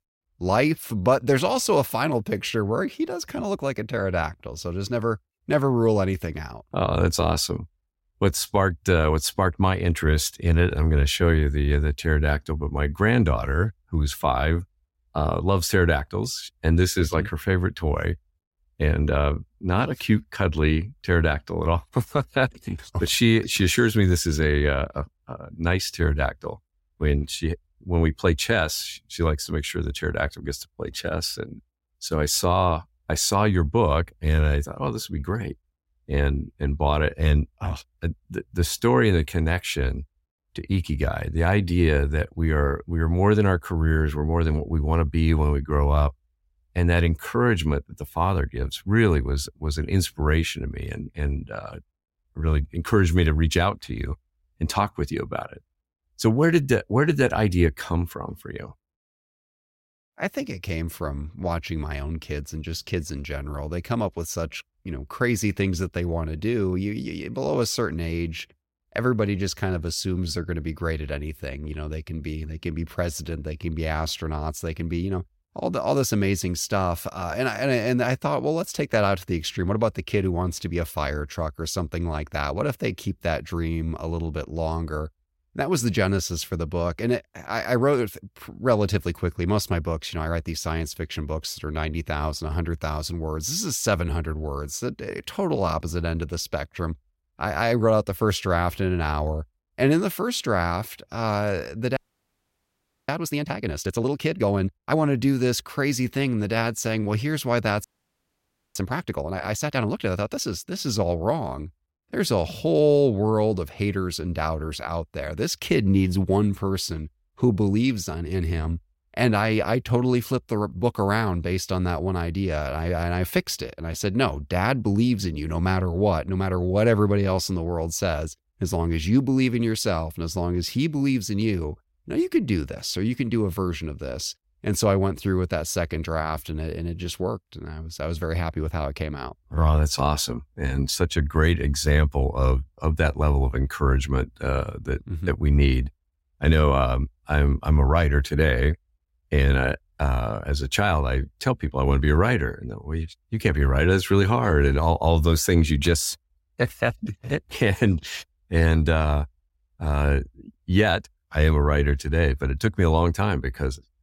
life, but there's also a final picture where he does kind of look like a pterodactyl. So just never never rule anything out. Oh, that's awesome! What sparked uh, what sparked my interest in it? I'm going to show you the uh, the pterodactyl, but my granddaughter who's five. Uh, loves pterodactyls, and this is like her favorite toy, and uh, not a cute, cuddly pterodactyl at all. but she she assures me this is a, a, a nice pterodactyl. When she when we play chess, she likes to make sure the pterodactyl gets to play chess. And so I saw I saw your book, and I thought, oh, this would be great, and and bought it. And the the story and the connection to ikigai the idea that we are we are more than our careers we're more than what we want to be when we grow up and that encouragement that the father gives really was was an inspiration to me and and uh, really encouraged me to reach out to you and talk with you about it so where did that, where did that idea come from for you i think it came from watching my own kids and just kids in general they come up with such you know crazy things that they want to do You, you, you below a certain age Everybody just kind of assumes they're going to be great at anything. You know, they can be, they can be president, they can be astronauts, they can be, you know, all the, all this amazing stuff. Uh, and, I, and I, and I thought, well, let's take that out to the extreme. What about the kid who wants to be a fire truck or something like that? What if they keep that dream a little bit longer? And that was the genesis for the book. And it, I, I wrote it relatively quickly. Most of my books, you know, I write these science fiction books that are 90,000, 100,000 words. This is 700 words, the total opposite end of the spectrum. I wrote out the first draft in an hour, and in the first draft, uh, the dad was the antagonist. It's a little kid going, "I want to do this crazy thing," and the dad's saying, "Well, here's why that's impractical." And I, I sat down and looked at it. I thought, "This is this is all wrong." There's a whole world of haters and doubters out there. This kid needs one person who believes in him. And I, I totally flipped the book around based on that one idea, and I, I, and I fixed it, and I said, "No, Dad believes in you, no matter what, no matter what everybody else in the world says, as long as you believe in yourself and as long as he believes in you, no you can do this, or you can do a version of this." And so I went through with that second draft and it, and it just worked, and I was, I was very happy with how it came out. Oh, wow, that's awesome. And such a great example of, of that level of encouragement uh, that mm-hmm. that we need. I know' um, I'm, I'm a writer today. And I, uh, as a child, I tell people I want to be a writer, and they're, well, you, you can't be a writer. It's really hard, and all—all all those things you just—and—and and, uh, uh, yet I am a writer today. But it took me a long time because